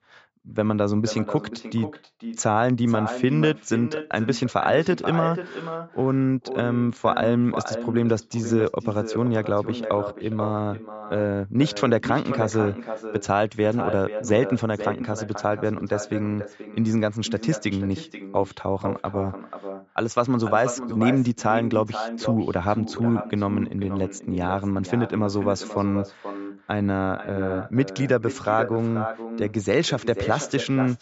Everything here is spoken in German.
Wenn man da so ein bisschen guckt, die Zahlen, die man findet, sind ein bisschen veraltet immer. Und ähm, vor allem ist das Problem, dass diese Operationen ja, glaube ich, auch immer nicht von der Krankenkasse bezahlt werden oder selten von der Krankenkasse bezahlt werden und deswegen in diesen ganzen Statistiken nicht auftauchen. Aber alles, was man so weiß, nehmen die Zahlen, glaube ich, zu oder haben zugenommen in den letzten Jahren. Man findet immer sowas von einer äh, Mitgliederbefragung der Gesellschaft der plastischen